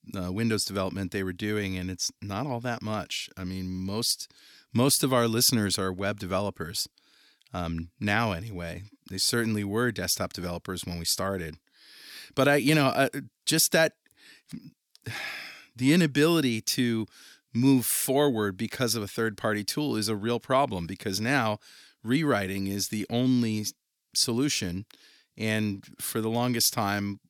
uh, Windows development they were doing, and it's not all that much. I mean most most of our listeners are web developers um, now, anyway. They certainly were desktop developers when we started, but I, you know, uh, just that. The inability to move forward because of a third party tool is a real problem because now rewriting is the only solution. And for the longest time,